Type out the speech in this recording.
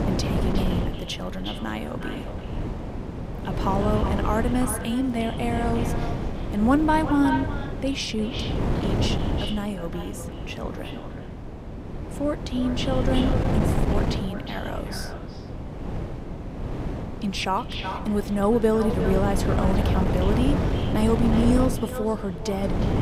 and taking aim at the children of Niobe. Apollo and Artemis aim their arrows, and one by one they shoot each of Niobe's children. Fourteen children and fourteen arrows. In shock and with no ability to realize her own accountability, Niobe kneels before her dead